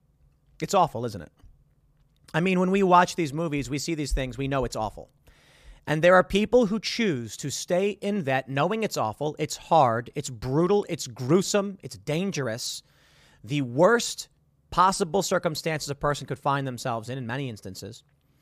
It's awful, isn't it? I mean, when we watch these movies, we see these things, we know it's awful. And there are people who choose to stay in that knowing it's awful, it's hard, it's brutal, it's gruesome, it's dangerous, the worst possible circumstances a person could find themselves in, in many instances.